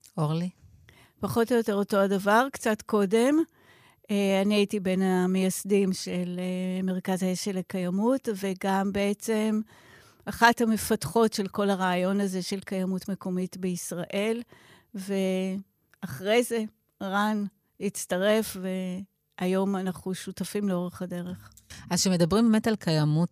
אורלי. פחות או יותר אותו הדבר, קצת קודם, אני הייתי בין המייסדים של מרכז האשה לקיימות, וגם בעצם אחת המפתחות של כל הרעיון הזה של קיימות מקומית בישראל, ואחרי זה רן הצטרף, והיום אנחנו שותפים לאורך הדרך. אז כשמדברים באמת על